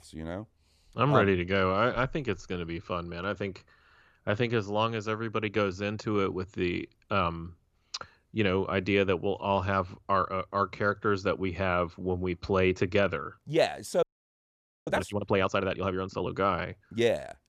you know i'm um, ready to go i, I think it's going to be fun man i think i think as long as everybody goes into it with the um you know idea that we'll all have our uh, our characters that we have when we play together yeah so and that's if you want to play outside of that you'll have your own solo guy yeah